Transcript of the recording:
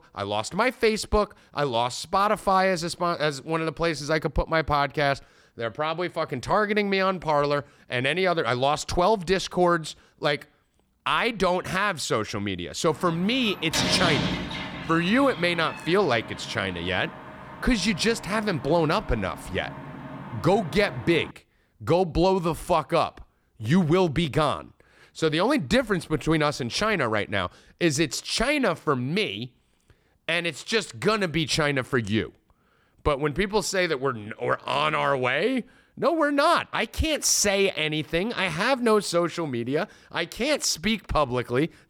I lost my Facebook, I lost Spotify as a, as one of the places I could put my podcast. They're probably fucking targeting me on Parlor and any other. I lost 12 Discords like I don't have social media. So for me it's China. For you it may not feel like it's China yet cuz you just haven't blown up enough yet. Go get big. Go blow the fuck up you will be gone so the only difference between us and china right now is it's china for me and it's just gonna be china for you but when people say that we're, n- we're on our way no we're not i can't say anything i have no social media i can't speak publicly